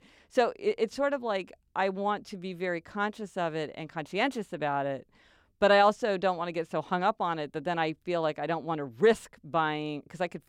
So it, it's sort of like I want to be very conscious of it and conscientious about it. But I also don't want to get so hung up on it that then I feel like I don't want to risk buying because I could